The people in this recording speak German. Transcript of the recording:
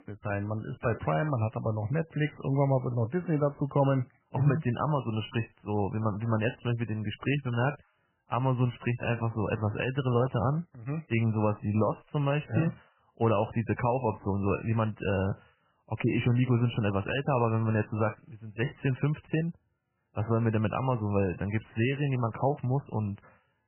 sein. Man ist bei Prime, man hat aber noch Netflix, irgendwann mal wird noch Disney dazu kommen. Auch mit den Amazon, das spricht so, wie man, wie man jetzt zum Beispiel mit dem Gespräch bemerkt, Amazon spricht einfach so etwas ältere Leute an, mhm. wegen sowas wie Lost zum Beispiel. Ja. Oder auch diese Kaufoption. So jemand, äh, okay, ich und Nico sind schon etwas älter, aber wenn man jetzt so sagt, wir sind 16, 15, was sollen wir denn mit Amazon? Weil dann gibt es Serien, die man kaufen muss und